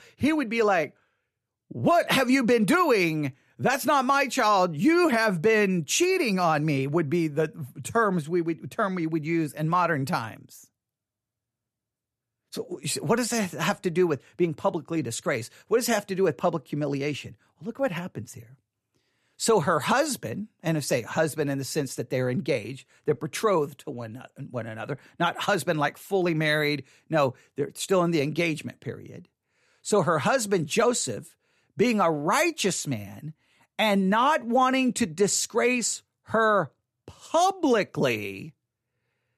He would be like, What have you been doing? That's not my child. You have been cheating on me, would be the terms we would, term we would use in modern times. So, what does that have to do with being publicly disgraced? What does it have to do with public humiliation? Well, look what happens here. So, her husband, and I say husband in the sense that they're engaged, they're betrothed to one, one another, not husband like fully married. No, they're still in the engagement period. So, her husband, Joseph, being a righteous man and not wanting to disgrace her publicly,